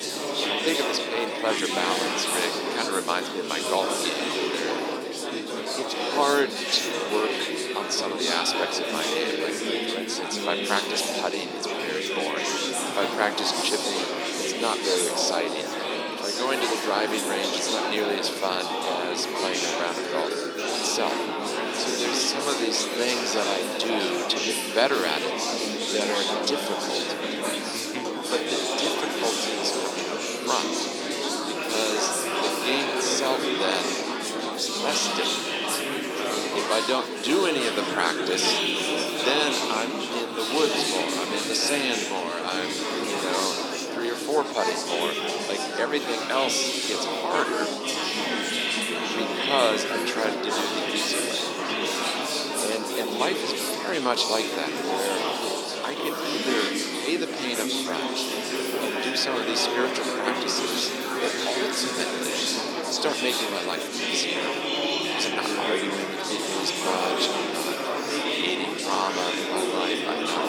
when i think of this pain pleasure balance rick it kind of reminds me of my golf game where it's hard to work on some of the aspects of my game like, like for instance if i practice putting it's very boring if i practice chipping it's not very exciting if i go into the driving range it's not nearly as fun as playing a round of golf itself so there's some of these things that i do to get better at it that are difficult Mm-hmm. but the difficulty is coming up front because the game itself then becomes less difficult uh, if i don't do any of the practice yeah. then i'm in the woods more i'm in the sand more i'm you know three or four putting more like everything else gets harder because i tried to do the easy way yeah and and life is very much like that where I can either pay the pain up front and do some of these spiritual practices that ultimately start making my life easier because I'm not arguing with people as much, I'm not creating drama in my life, I'm not